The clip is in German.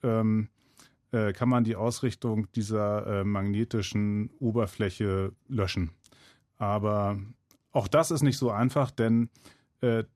äh, kann man die Ausrichtung dieser äh, magnetischen Oberfläche löschen. Aber auch das ist nicht so einfach, denn